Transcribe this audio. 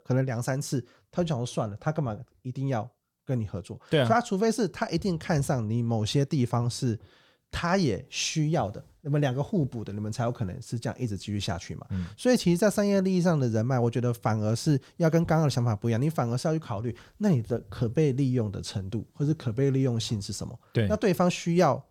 可能两三次，他就想说算了，他干嘛一定要跟你合作？对、啊，他除非是他一定看上你某些地方是他也需要的，那么两个互补的，你们才有可能是这样一直继续下去嘛、嗯。所以其实，在商业利益上的人脉，我觉得反而是要跟刚刚的想法不一样，你反而是要去考虑那你的可被利用的程度，或者可被利用性是什么？对，那对方需要。